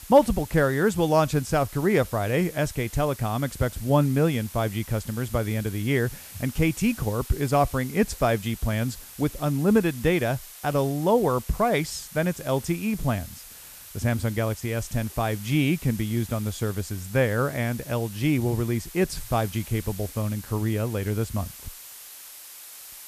Multiple carriers will launch in South Korea Friday. SK Telecom expects 1 million 5G customers by the end of the year, and KT Corp is offering its 5G plans with unlimited data at a lower price than its LTE plans. The Samsung Galaxy S10 5G can be used on the services there, and LG will release its 5G capable phone in Korea later this month.